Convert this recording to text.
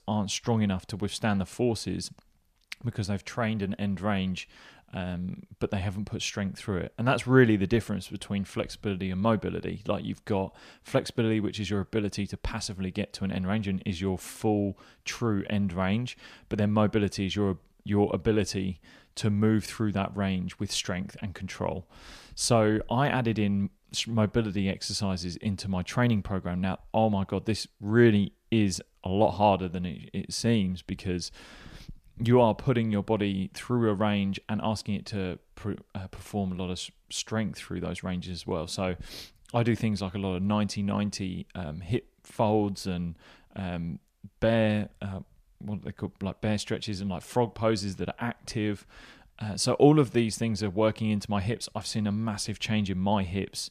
aren't strong enough to withstand the forces because they've trained an end range um, but they haven't put strength through it and that's really the difference between flexibility and mobility like you've got flexibility which is your ability to passively get to an end range and is your full true end range but then mobility is your your ability to move through that range with strength and control so i added in Mobility exercises into my training program now. Oh my god, this really is a lot harder than it, it seems because you are putting your body through a range and asking it to pre, uh, perform a lot of strength through those ranges as well. So, I do things like a lot of 90 90 um, hip folds and um, bear uh, what they call like bear stretches and like frog poses that are active. Uh, so all of these things are working into my hips i've seen a massive change in my hips